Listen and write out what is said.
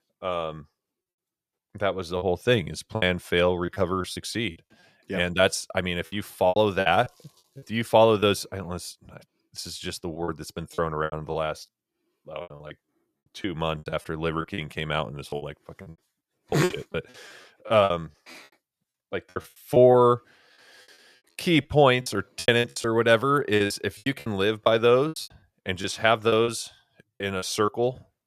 um that was the whole thing is plan fail recover succeed yeah. and that's i mean if you follow that if you follow those unless this is just the word that's been thrown around in the last i don't know like two months after liver king came out and this whole like fucking bullshit but um like they are four key points or tenants or whatever is if you can live by those and just have those in a circle